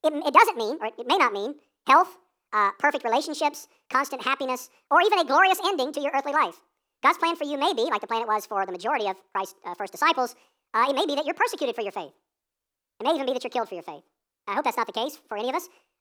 It, it doesn't mean, or it, it may not mean, health, uh, perfect relationships, constant happiness, or even a glorious ending to your earthly life. God's plan for you may be, like the plan it was for the majority of Christ's first disciples, uh, it may be that you're persecuted for your faith. It may even be that you're killed for your faith. I hope that's not the case for any of us,